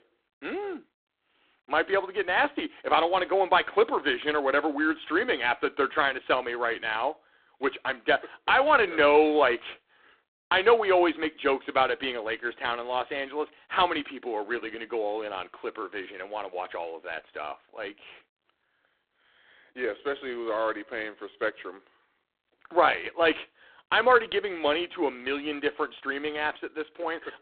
Mm. Might be able to get nasty if I don't want to go and buy Clipper Vision or whatever weird streaming app that they're trying to sell me right now, which I'm. De- I want to know, like i know we always make jokes about it being a lakers town in los angeles how many people are really going to go all in on clipper vision and want to watch all of that stuff like yeah especially who's already paying for spectrum right like i'm already giving money to a million different streaming apps at this point